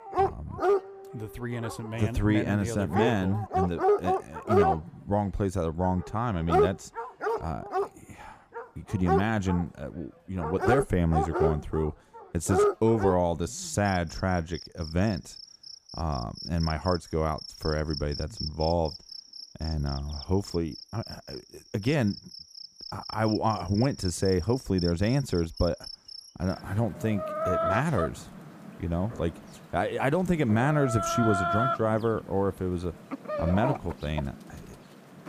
Um, the three innocent men. The three innocent the men, vehicle. and the, you know, wrong place at the wrong time. I mean, that's, uh, could you imagine, uh, you know, what their families are going through? It's just overall this sad, tragic event. Uh, and my hearts go out for everybody that's involved. And uh hopefully, again, I, I went to say, hopefully there's answers, but I don't think it matters. You know, like I, I don't think it matters if she was a drunk driver or if it was a, a medical thing. It,